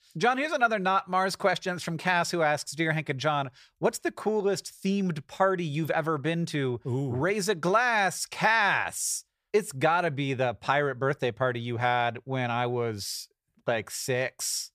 John, here's another not Mars questions from Cass who asks, "Dear Hank and John, what's the coolest themed party you've ever been to?" Ooh. Raise a glass, Cass. It's got to be the pirate birthday party you had when I was like 6.